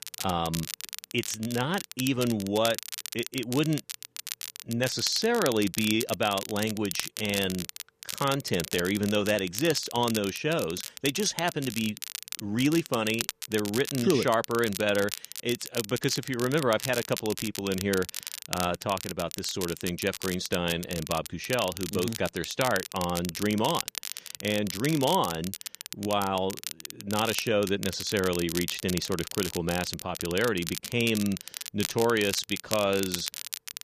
um, it's not even what it, it wouldn't necessarily be about language and content there. Even though that exists on those shows, they just happen to be really funny they're written True sharper it. and better it's, uh, because if you remember i've had a couple of people in here uh, talking about this sort of thing jeff greenstein and bob Cushell, who both mm-hmm. got their start on dream on and dream on while not a show that necessarily reached any sort of critical mass and popularity became notorious because